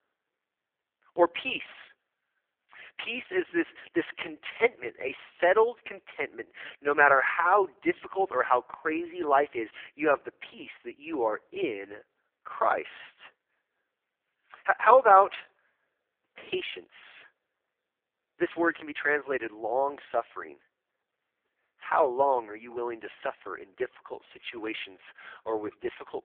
Or peace peace is this, this contentment a settled contentment no matter how difficult or how crazy life is you have the peace that you are in christ H- how about patience this word can be translated long suffering how long are you willing to suffer in difficult situations or with